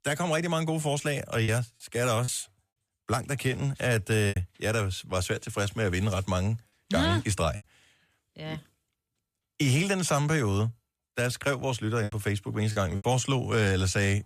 der kom rigtig mange gode forslag, og jeg skal da også blankt erkende, at øh, jeg da var svært tilfreds med at vinde ret mange gange ja. i streg. Yeah. I hele den samme periode, der skrev vores lytter ind på Facebook en gang, vi foreslog øh, eller sagde,